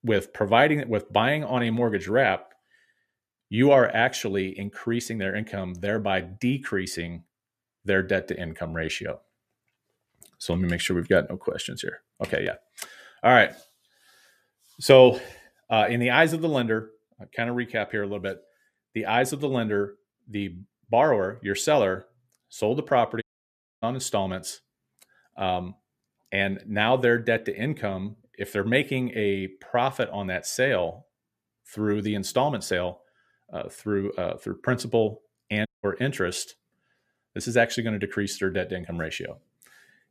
with providing with buying on a mortgage wrap, you are actually increasing their income, thereby decreasing their debt to income ratio. So let me make sure we've got no questions here. Okay, yeah, all right. So, uh, in the eyes of the lender, I'll kind of recap here a little bit. The eyes of the lender, the borrower, your seller. Sold the property. on installments, um, and now their debt to income. If they're making a profit on that sale through the installment sale, uh, through uh, through principal and or interest, this is actually going to decrease their debt to income ratio.